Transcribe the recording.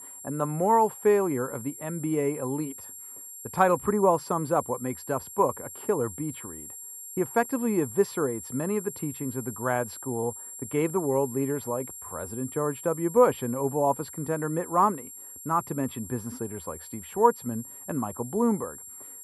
and The Moral Failure of the MBA Elite. The title pretty well sums up what makes Duff's book a killer beach read. He effectively eviscerates many of the teachings of the grad school that gave the world leaders like President George W. Bush and Oval Office contender Mitt Romney, not to mention business leaders like Steve Schwartzman and Michael Bloomberg.